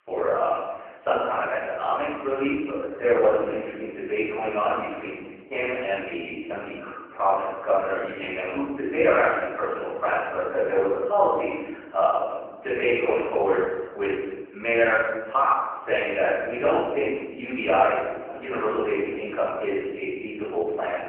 for um, some kind of economic relief. There was an interesting debate going on between him and the Gyeonggi Province Governor Lee Jae-myung, who they are actually personal friends. But right. uh, there was a policy um, debate going forward with Mayor Pak saying that we don't think UBI... Universal basic mm-hmm. income is a feasible plan